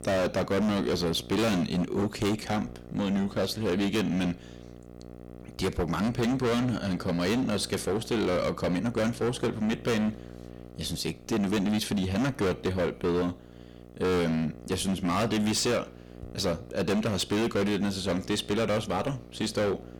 der, der godt nok altså spiller en, en okay kamp mod Newcastle her i weekenden, men de har brugt mange penge på ham, og han kommer ind og skal forestille at komme ind og gøre en forskel på midtbanen. Jeg synes ikke, det er nødvendigvis, fordi han har gjort det hold bedre. jeg synes meget det, vi ser, altså af dem, der har spillet godt i den her sæson, det spiller der også var der sidste år.